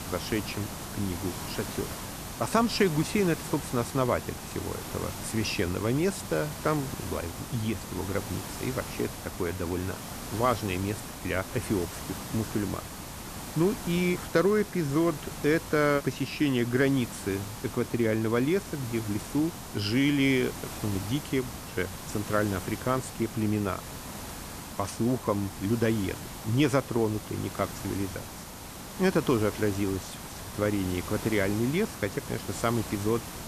вошедшем в книгу Шатер. А сам Шейх Гусейн ⁇ это, собственно, основатель всего этого священного места. Там была и есть его гробница, и вообще это такое довольно важное место для эфиопских мусульман. Ну и второй эпизод – это посещение границы экваториального леса, где в лесу жили совершенно дикие, уже центральноафриканские племена, по слухам, людоеды, не затронутые никак цивилизацией. Это тоже отразилось в стихотворении «Экваториальный лес», хотя, конечно, сам эпизод